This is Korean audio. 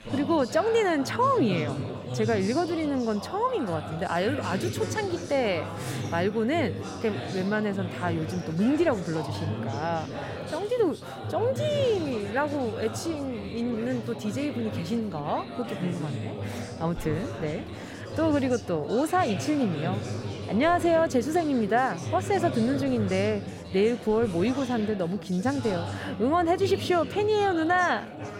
그리고 쩡디는 처음이에요. 제가 읽어드리는 건 처음인 것 같은데 아주 초창기 때 말고는 그러니까 웬만해선 다 요즘 또 뭉디라고 불러주시니까 쩡디도 쩡디라고 애칭 있는 또 DJ 분이 계신가? 그것도 궁금하네. 아무튼 네. 또 그리고 또5427님이요 안녕하세요, 재수생입니다. 버스에서 듣는 중인데 내일 9월 모의고사인데 너무 긴장돼요. 응원해주십시오. 팬이에요, 누나.